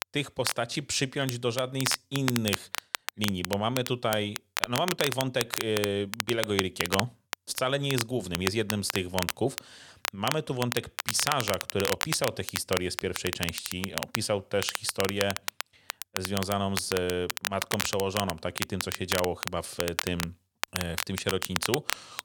tych postaci przypiąć do żadnej z innych linii, bo mamy tutaj, no mamy tutaj wątek Białego Irykiego. wcale nie jest głównym, jest jednym z tych wątków. Mamy tu wątek pisarza, który opisał tę historię z pierwszej części, opisał też historię związaną z matką przełożoną, taki tym, co się działo chyba w tym, w tym sierocińcu,